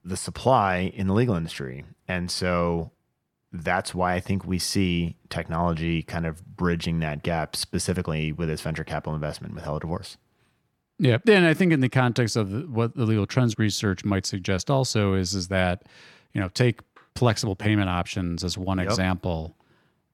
the supply in the legal industry and so that's why I think we see technology kind of bridging that gap, specifically with its venture capital investment with Hello Divorce. Yeah, and I think in the context of what the legal trends research might suggest, also is is that you know take flexible payment options as one yep. example.